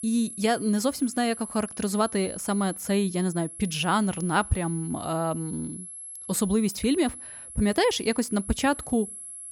І я не зовсім знаю, як охарактеризувати саме цей, я не знаю, піджанр, напрям е, особливість фільмів. Пам'ятаєш, якось на початку.